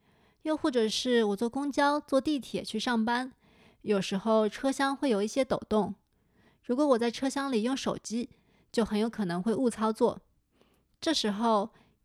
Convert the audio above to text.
又或者是我坐公交、坐地铁去上班，有时候车厢会有一些抖动，如果我在车厢里用手机，就很有可能会误操作。这时候。